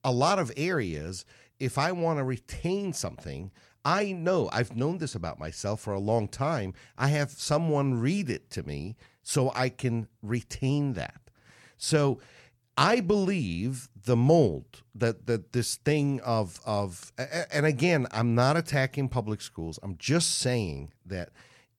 a lot of areas, if I want to retain something, I know, I've known this about myself for a long time, I have someone read it to me so I can retain that. So I believe the mold that, that this thing of of and again I'm not attacking public schools I'm just saying that